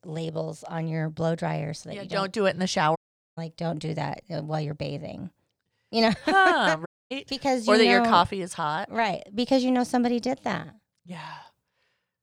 labels on your blow dryer so that yeah, you don't, don't do it in the shower like don't do that while you're bathing you know huh, right because you or that know, your coffee is hot right because you know somebody did that yeah